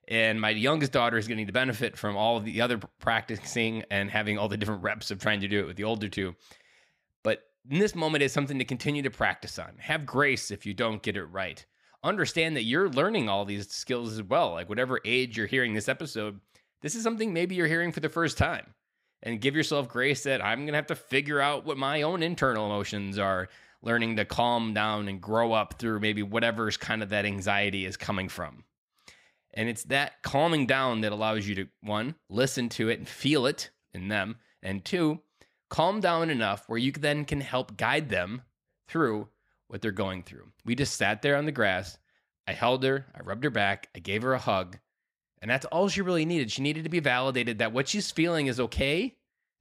and my youngest daughter is getting to benefit from all of the other practicing and having all the different reps of trying to do it with the older two. But in this moment is something to continue to practice on. Have grace if you don't get it right. Understand that you're learning all these skills as well. Like whatever age you're hearing this episode, this is something maybe you're hearing for the first time. And give yourself grace that I'm gonna have to figure out what my own internal emotions are. Learning to calm down and grow up through maybe whatever's kind of that anxiety is coming from. And it's that calming down that allows you to one, listen to it and feel it in them, and two, calm down enough where you then can help guide them through what they're going through. We just sat there on the grass. I held her, I rubbed her back, I gave her a hug, and that's all she really needed. She needed to be validated that what she's feeling is okay,